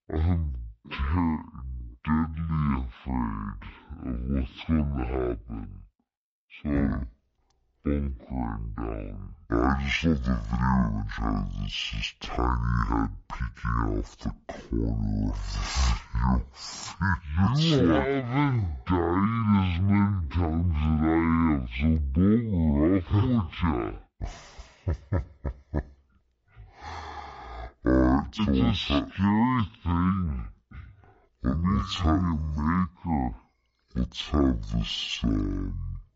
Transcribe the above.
I'm de- I'm, I'm de- deadly afraid of what's going to happen. So. Yeah. I'm- Bunkering down. I just love the video image. It's this is tiny head peeking off the corner of the video feed. It's you like... haven't died as many times as I have, so booger off with ya. All right. So it's a ha- scary thing. Let me ha- maker. Let's have this um